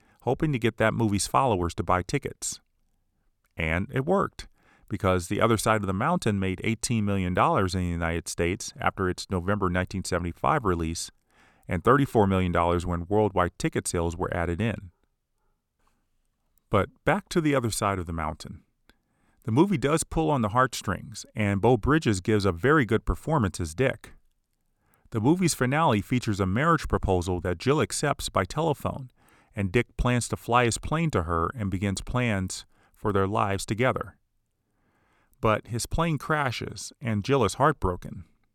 hoping to get that movie's followers to buy tickets. And it worked, because The Other Side of the Mountain made $18 million in the United States after its November 1975 release. And $34 million when worldwide ticket sales were added in. But back to the other side of the mountain. The movie does pull on the heartstrings, and Bo Bridges gives a very good performance as Dick. The movie's finale features a marriage proposal that Jill accepts by telephone, and Dick plans to fly his plane to her and begins plans for their lives together. But his plane crashes, and Jill is heartbroken.